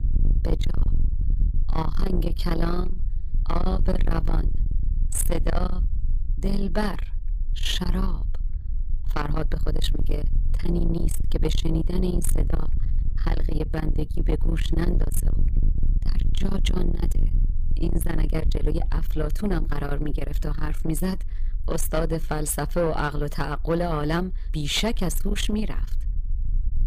به جا آهنگ کلام آب روان صدا دلبر شراب فرهاد به خودش میگه تنی نیست که به شنیدن این صدا حلقه بندگی به گوش نندازه و در جا جان نده این زن اگر جلوی افلاتونم قرار میگرفت و حرف میزد استاد فلسفه و عقل و تعقل عالم بیشک از هوش میرفت